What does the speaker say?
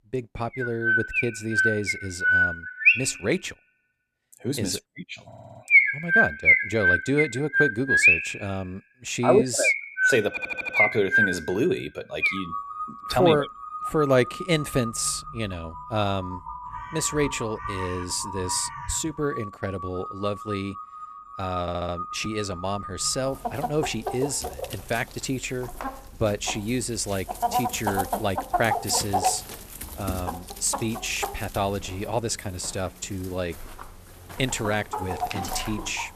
big popular with kids these days is um Miss Rachel. Who's is, Miss Rachel? Oh my God, Joe! Like do a Do a quick Google search. Um, she's. Say the popular thing is bluey, but like you tell her for, for like infants, you know. Um, Miss Rachel is this super incredible, lovely. Um, she is a mom herself. I don't know if she is, in fact, a teacher, but she uses like teacher like practices, um, speech pathology, all this kind of stuff to like interact with and teach